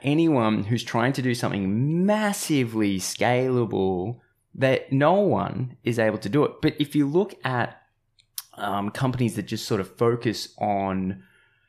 anyone who's trying to do something massively scalable that no one is able to do it but if you look at um, companies that just sort of focus on